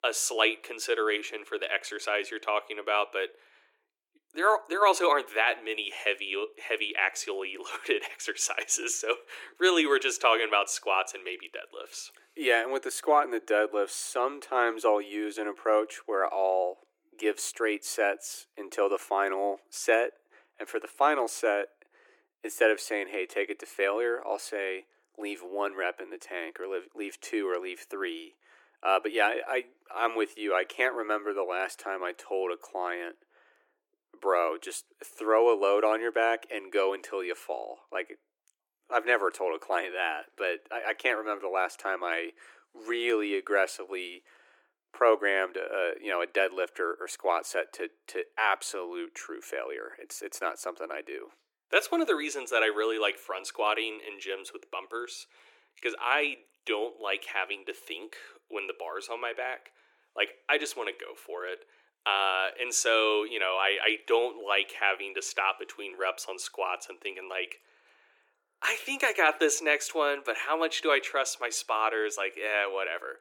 a slight consideration for the exercise you're talking about, but. There, are, there also aren't that many heavy, heavy, axially loaded exercises. So, really, we're just talking about squats and maybe deadlifts. Yeah. And with the squat and the deadlifts, sometimes I'll use an approach where I'll give straight sets until the final set. And for the final set, instead of saying, Hey, take it to failure, I'll say, Leave one rep in the tank or leave, leave two or leave three. Uh, but yeah, I, I, I'm with you. I can't remember the last time I told a client. Bro, just throw a load on your back and go until you fall. Like I've never told a client that, but I, I can't remember the last time I really aggressively programmed a you know, a deadlift or, or squat set to, to absolute true failure. It's it's not something I do. That's one of the reasons that I really like front squatting in gyms with bumpers, because I don't like having to think when the bar's on my back. Like I just want to go for it. Uh and so, you know, I I don't like having to stop between reps on squats and thinking like I think I got this next one, but how much do I trust my spotters like yeah, whatever.